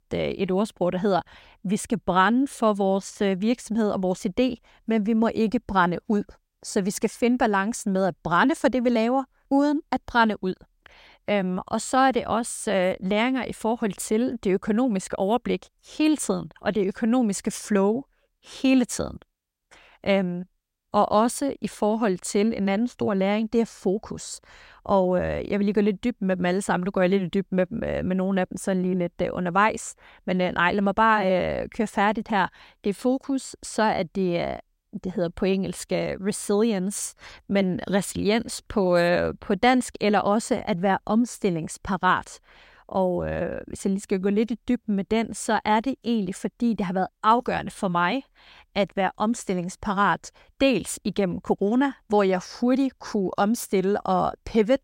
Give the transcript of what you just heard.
et ordsprog, der hedder, vi skal brænde for vores virksomhed og vores idé, men vi må ikke brænde ud. Så vi skal finde balancen med at brænde for det, vi laver, uden at brænde ud. Um, og så er det også uh, læringer i forhold til det økonomiske overblik hele tiden, og det økonomiske flow hele tiden. Um, og også i forhold til en anden stor læring, det er fokus. Og uh, jeg vil lige gå lidt dybt med dem alle sammen. du går jeg lidt dybt med, dem, med nogle af dem sådan lige lidt uh, undervejs. Men uh, nej, lad mig bare uh, køre færdigt her. Det er fokus, så at det... Uh, det hedder på engelsk resilience, men resiliens på, øh, på dansk, eller også at være omstillingsparat. Og øh, hvis jeg lige skal gå lidt i dybden med den, så er det egentlig, fordi det har været afgørende for mig, at være omstillingsparat dels igennem corona hvor jeg hurtigt kunne omstille og